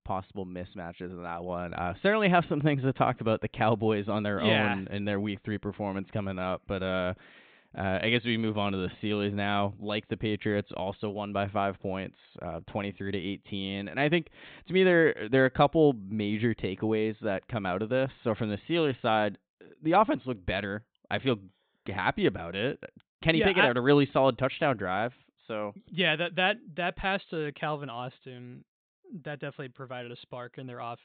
possible mismatches in that one. Uh, certainly have some things to talk about the Cowboys on their own yeah. in their Week Three performance coming up. But uh, uh, I guess we move on to the Sealers now. Like the Patriots, also won by five points, uh, twenty-three to eighteen. And I think to me there there are a couple major takeaways that come out of this. So from the Sealer side. The offense looked better. I feel happy about it. Kenny yeah, Pickett had a really solid touchdown drive. So yeah, that that that pass to Calvin Austin that definitely provided a spark in their